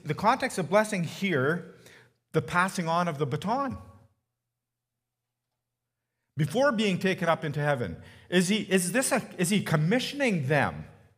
the context of blessing here the passing on of the baton? Before being taken up into heaven, is he, is this a, is he commissioning them